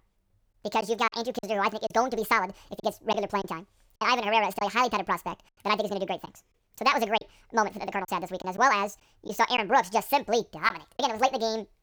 because you've got andrew kiser who i think is going to be solid if he gets regular playing time and ivan herrera is still a highly touted prospect that i think is going to do great things so that was a great moment for the cardinal's had this weekend as well as you saw aaron brooks just simply dominate but again it was late in the game